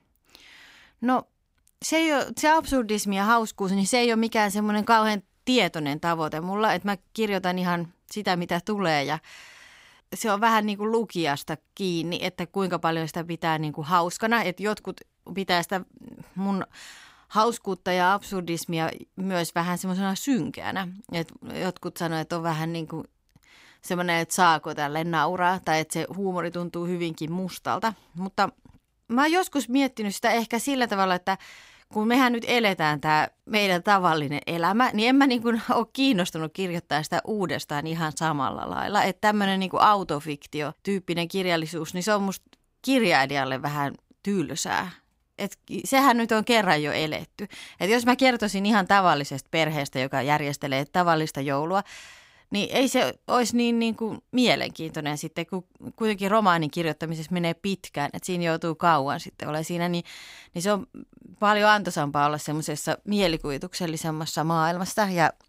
No se, ei ole, se absurdismi ja hauskuus, niin se ei ole mikään semmoinen kauhean tietoinen tavoite mulla, että mä kirjoitan ihan sitä, mitä tulee. Ja se on vähän niin kuin kiinni, että kuinka paljon sitä pitää niin kuin hauskana, että jotkut pitää sitä mun hauskuutta ja absurdismia myös vähän semmoisena synkeänä. Jotkut sanoivat, että on vähän niin semmoinen, että saako tälle nauraa tai että se huumori tuntuu hyvinkin mustalta. Mutta mä oon joskus miettinyt sitä ehkä sillä tavalla, että kun mehän nyt eletään tämä meidän tavallinen elämä, niin en mä niin kuin ole kiinnostunut kirjoittamaan sitä uudestaan ihan samalla lailla. Että Tämmöinen niin autofiktio, tyyppinen kirjallisuus, niin se on minusta kirjailijalle vähän tylsää. Et sehän nyt on kerran jo eletty. Et jos mä kertoisin ihan tavallisesta perheestä, joka järjestelee tavallista joulua, niin ei se olisi niin, niin kuin mielenkiintoinen sitten, kun kuitenkin romaanin kirjoittamisessa menee pitkään, että siinä joutuu kauan sitten ole. siinä, niin, niin se on paljon antoisampaa olla semmoisessa mielikuvituksellisemmassa maailmassa ja